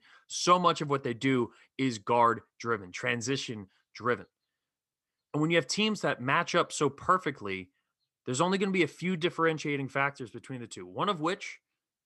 so much of what they do is guard driven, transition driven. And when you have teams that match up so perfectly, there's only going to be a few differentiating factors between the two, one of which